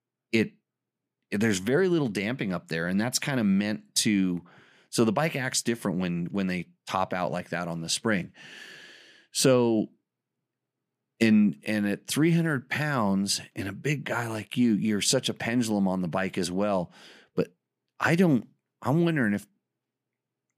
it. There's very little damping up there, and that's kind of meant to so the bike acts different when when they top out like that on the spring so in and, and at three hundred pounds and a big guy like you you're such a pendulum on the bike as well, but i don't i'm wondering if